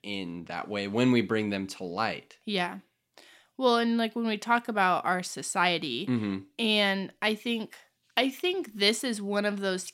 in that way when we bring them to light yeah well and like when we talk about our society mm-hmm. and i think i think this is one of those